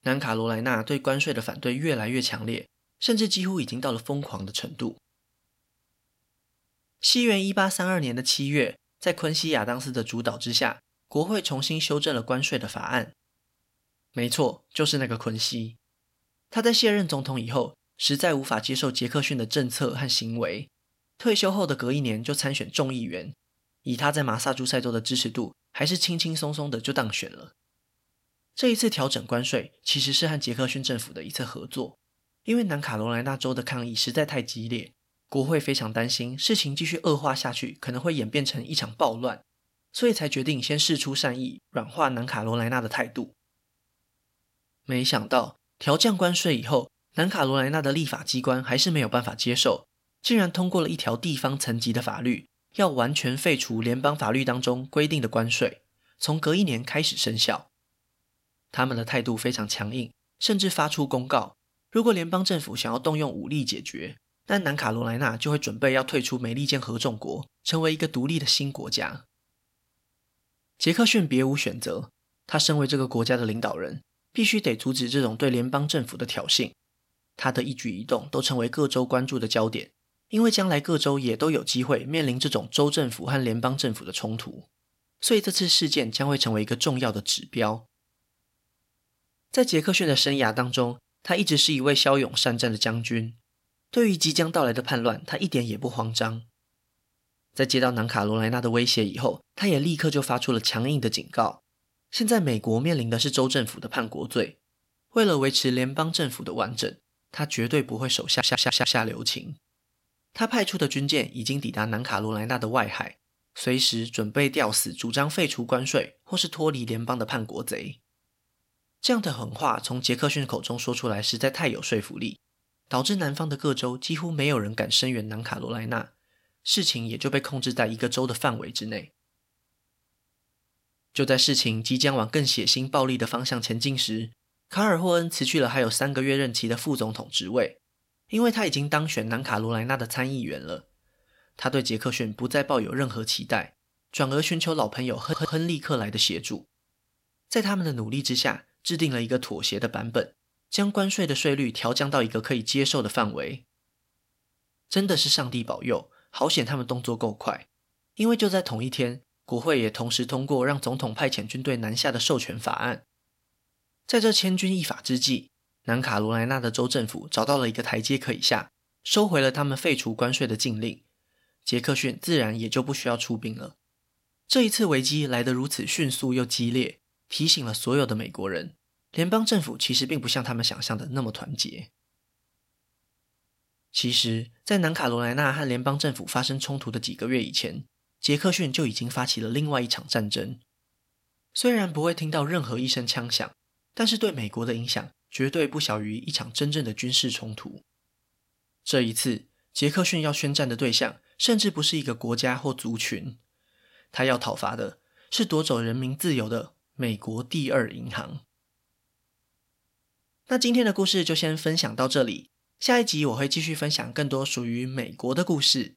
南卡罗莱纳对关税的反对越来越强烈，甚至几乎已经到了疯狂的程度。西元一八三二年的七月，在昆西亚当斯的主导之下，国会重新修正了关税的法案。没错，就是那个昆西。他在卸任总统以后，实在无法接受杰克逊的政策和行为，退休后的隔一年就参选众议员，以他在马萨诸塞州的支持度，还是轻轻松松的就当选了。这一次调整关税其实是和杰克逊政府的一次合作，因为南卡罗来纳州的抗议实在太激烈，国会非常担心事情继续恶化下去可能会演变成一场暴乱，所以才决定先示出善意，软化南卡罗来纳的态度。没想到调降关税以后，南卡罗来纳的立法机关还是没有办法接受，竟然通过了一条地方层级的法律，要完全废除联邦法律当中规定的关税，从隔一年开始生效。他们的态度非常强硬，甚至发出公告：如果联邦政府想要动用武力解决，但南卡罗来纳就会准备要退出美利坚合众国，成为一个独立的新国家。杰克逊别无选择，他身为这个国家的领导人，必须得阻止这种对联邦政府的挑衅。他的一举一动都成为各州关注的焦点，因为将来各州也都有机会面临这种州政府和联邦政府的冲突，所以这次事件将会成为一个重要的指标。在杰克逊的生涯当中，他一直是一位骁勇善战的将军。对于即将到来的叛乱，他一点也不慌张。在接到南卡罗莱纳的威胁以后，他也立刻就发出了强硬的警告。现在美国面临的是州政府的叛国罪，为了维持联邦政府的完整，他绝对不会手下留情。他派出的军舰已经抵达南卡罗莱纳的外海，随时准备吊死主张废除关税或是脱离联邦的叛国贼。这样的狠话从杰克逊口中说出来，实在太有说服力，导致南方的各州几乎没有人敢声援南卡罗来纳，事情也就被控制在一个州的范围之内。就在事情即将往更血腥暴力的方向前进时，卡尔霍恩辞去了还有三个月任期的副总统职位，因为他已经当选南卡罗来纳的参议员了。他对杰克逊不再抱有任何期待，转而寻求老朋友亨利·克莱的协助，在他们的努力之下。制定了一个妥协的版本，将关税的税率调降到一个可以接受的范围。真的是上帝保佑，好险他们动作够快，因为就在同一天，国会也同时通过让总统派遣军队南下的授权法案。在这千钧一发之际，南卡罗来纳的州政府找到了一个台阶可以下，收回了他们废除关税的禁令。杰克逊自然也就不需要出兵了。这一次危机来得如此迅速又激烈。提醒了所有的美国人，联邦政府其实并不像他们想象的那么团结。其实，在南卡罗来纳和联邦政府发生冲突的几个月以前，杰克逊就已经发起了另外一场战争。虽然不会听到任何一声枪响，但是对美国的影响绝对不小于一场真正的军事冲突。这一次，杰克逊要宣战的对象甚至不是一个国家或族群，他要讨伐的是夺走人民自由的。美国第二银行。那今天的故事就先分享到这里，下一集我会继续分享更多属于美国的故事